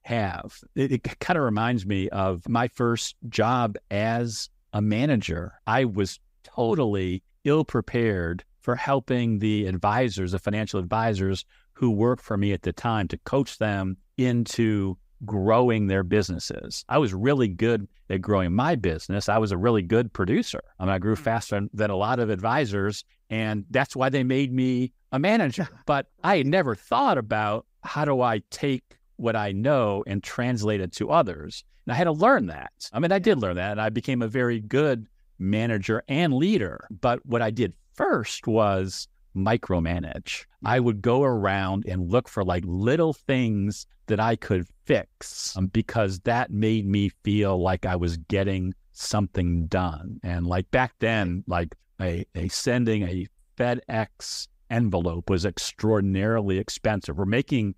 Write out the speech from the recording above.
have. It, it kind of reminds me of my first job as a manager. I was totally ill-prepared for helping the advisors, the financial advisors who worked for me at the time to coach them into growing their businesses i was really good at growing my business i was a really good producer i mean i grew faster than a lot of advisors and that's why they made me a manager but i had never thought about how do i take what i know and translate it to others and i had to learn that i mean i did learn that and i became a very good manager and leader but what i did first was micromanage i would go around and look for like little things that i could fix because that made me feel like i was getting something done and like back then like a, a sending a fedex envelope was extraordinarily expensive we're making